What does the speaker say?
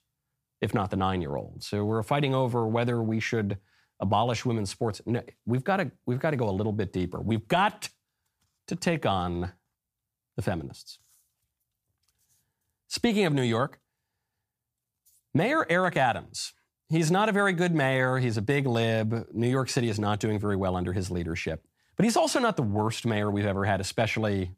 if not the nine year olds. So we're fighting over whether we should abolish women's sports. No, we've got we've to go a little bit deeper. We've got to take on the feminists. Speaking of New York, Mayor Eric Adams. He's not a very good mayor. He's a big lib. New York City is not doing very well under his leadership. But he's also not the worst mayor we've ever had, especially